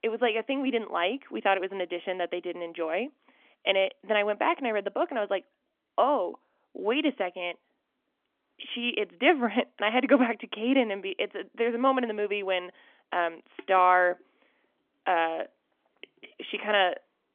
it was like a thing we didn't like. We thought it was an addition that they didn't enjoy. And it then I went back and I read the book, and I was like, "Oh, wait a second, she it's different." And I had to go back to Caden and be it's a, there's a moment in the movie when um, Star, uh, she kind of.